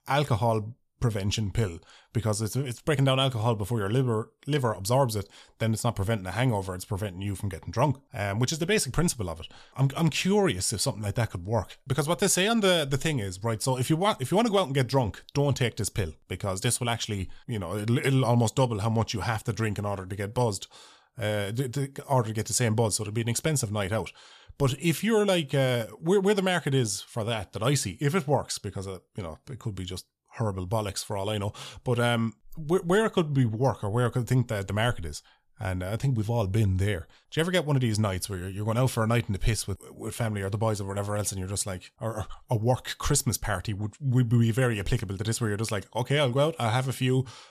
alcohol prevention pill, because it's it's breaking down alcohol before your liver liver absorbs it. Then it's not preventing a hangover; it's preventing you from getting drunk. Um, which is the basic principle of it. I'm I'm curious if something like that could work, because what they say on the the thing is right. So if you want if you want to go out and get drunk, don't take this pill, because this will actually you know it'll, it'll almost double how much you have to drink in order to get buzzed, uh, in order to get the same buzz. So it will be an expensive night out. But if you're like, uh, where, where, the market is for that, that I see, if it works, because, of, you know, it could be just horrible bollocks for all I know. But, um, where, where it could be work or where I could think that the market is. And I think we've all been there. Do you ever get one of these nights where you're, you're going out for a night in the piss with with family or the boys or whatever else and you're just like, or, or a work Christmas party would, would be very applicable to this where you're just like, okay, I'll go out, I'll have a few,